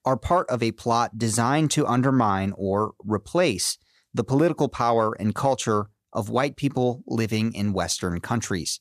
are part of a plot designed to undermine or replace the political power and culture of white people living in western countries